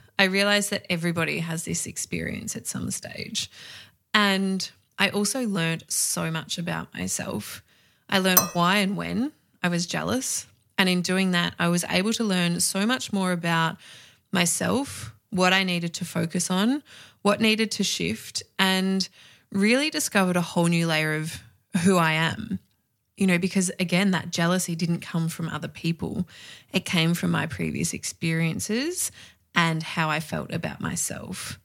I realized that everybody has this experience at some stage. And I also learned so much about myself. I learned why and when I was jealous. And in doing that, I was able to learn so much more about myself, what I needed to focus on, what needed to shift, and really discovered a whole new layer of who I am. You know, because again, that jealousy didn't come from other people, it came from my previous experiences and how I felt about myself.